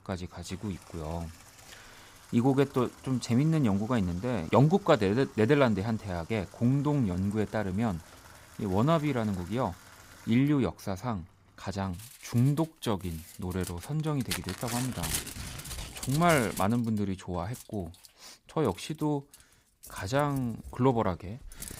가지고 있고요. 이 곡에 또좀재밌는 연구가 있는데 영국과 네덜란드의 한 대학의 공동 연구에 따르면 이~ 워나비라는 곡이요 인류 역사상 가장 중독적인 노래로 선정이 되기도 했다고 합니다 정말 많은 분들이 좋아했고 저 역시도 가장 글로벌하게